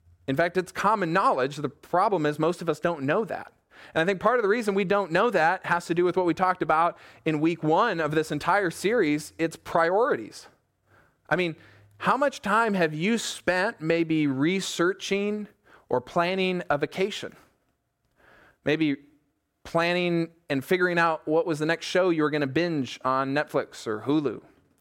In fact, it's common knowledge. The problem is, most of us don't know that. And I think part of the reason we don't know that has to do with what we talked about in week one of this entire series: it's priorities. I mean, how much time have you spent maybe researching or planning a vacation? Maybe. Planning and figuring out what was the next show you were going to binge on Netflix or Hulu?